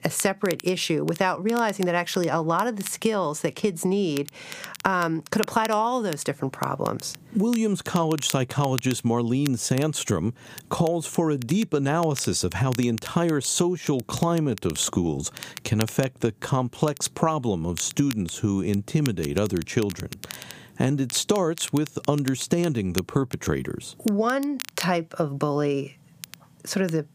a separate issue, without realizing that actually a lot of the skills that kids need um, could apply to all of those different problems. Williams College psychologist Marlene Sandstrom. Calls for a deep analysis of how the entire social climate of schools can affect the complex problem of students who intimidate other children. And it starts with understanding the perpetrators. One type of bully, sort of the